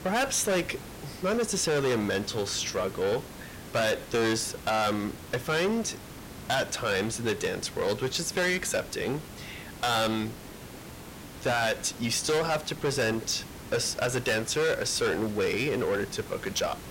perhaps like not necessarily a mental struggle but there's um, i find at times in the dance world, which is very accepting, um, that you still have to present a, as a dancer a certain way in order to book a job.